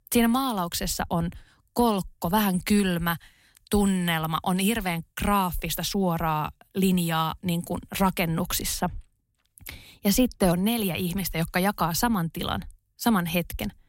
Siinä maalauksessa on kolkko, vähän kylmä, Tunnelma on hirveän graafista, suoraa linjaa niin kuin rakennuksissa. Ja sitten on neljä ihmistä, jotka jakaa saman tilan, saman hetken.